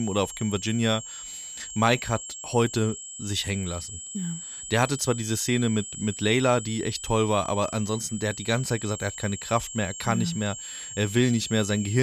oder auf Kim Virginia, Mike hat heute sich hängen lassen, ja. der hatte zwar diese Szene mit, mit Layla, die echt toll war, aber ansonsten, der hat die ganze Zeit gesagt, er hat keine Kraft mehr, er kann ja. nicht mehr, er will nicht mehr, sein